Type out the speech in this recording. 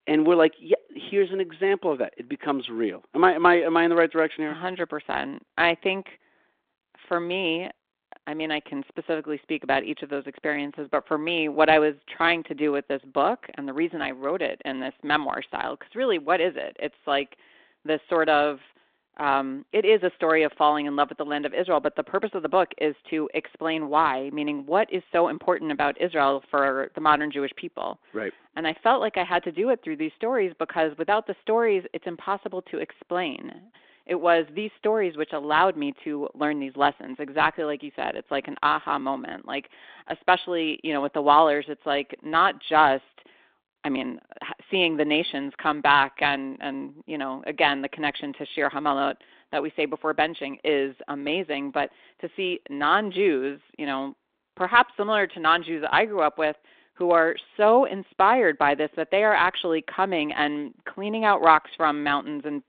And we're like, yeah, here's an example of that. It becomes real. Am I am I, am I in the right direction here? hundred percent. I think for me, I mean, I can specifically speak about each of those experiences, but for me, what I was trying to do with this book and the reason I wrote it in this memoir style, because really what is it? It's like this sort of um, it is a story of falling in love with the land of israel but the purpose of the book is to explain why meaning what is so important about israel for the modern jewish people right and i felt like i had to do it through these stories because without the stories it's impossible to explain it was these stories which allowed me to learn these lessons exactly like you said it's like an aha moment like especially you know with the wallers it's like not just I mean, seeing the nations come back and, and, you know, again, the connection to Shir HaMalot that we say before benching is amazing. But to see non-Jews, you know, perhaps similar to non-Jews I grew up with, who are so inspired by this, that they are actually coming and cleaning out rocks from mountains and